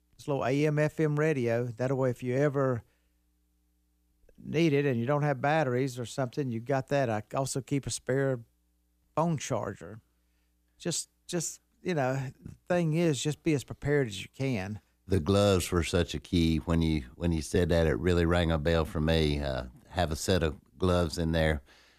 it's a little am fm radio that way if you ever need it and you don't have batteries or something you got that i also keep a spare phone charger just just you know the thing is just be as prepared as you can. the gloves were such a key when you when you said that it really rang a bell for me uh have a set of gloves in there